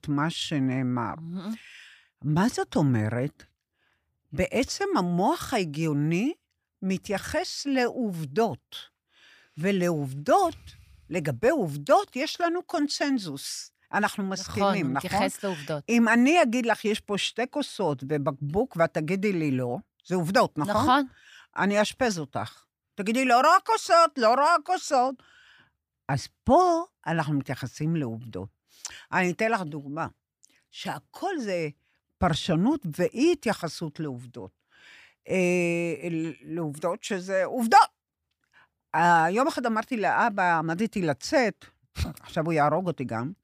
מה שנאמר. מה זאת אומרת? בעצם המוח ההגיוני מתייחס לעובדות, ולעובדות... לגבי עובדות, יש לנו קונצנזוס. אנחנו מסכימים, נכון? מסחילים, מתייחס נכון, מתייחס לעובדות. אם אני אגיד לך, יש פה שתי כוסות בבקבוק, ואת תגידי לי לא, זה עובדות, נכון? נכון. אני אאשפז אותך. תגידי, לא רואה כוסות, לא רק כוסות. אז פה אנחנו מתייחסים לעובדות. אני אתן לך דוגמה, שהכל זה פרשנות ואי התייחסות לעובדות. אה, לעובדות שזה עובדות. Uh, יום אחד אמרתי לאבא, עמדתי לצאת, עכשיו הוא יהרוג אותי גם.